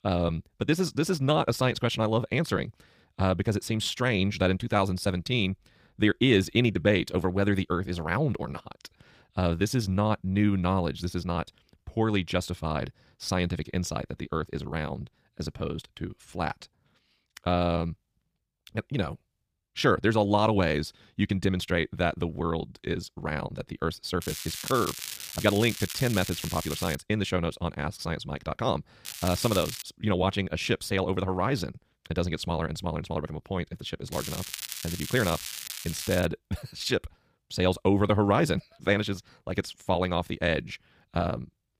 Um but this is this is not a science question I love answering uh, because it seems strange that in 2017 there is any debate over whether the earth is round or not. Uh, this is not new knowledge. This is not poorly justified scientific insight that the earth is round as opposed to flat. Um you know, sure. There's a lot of ways you can demonstrate that the world is round, that the Earth's surface is curved. I've got a link to ten methods from Popular Science in the show notes on AskScienceMike.com. Uh, some of those, you know, watching a ship sail over the horizon, it doesn't get smaller and smaller and smaller, become a point if the ship is large enough and the view clear enough. Instead, ship sails over the horizon vanishes like it's falling off the edge um,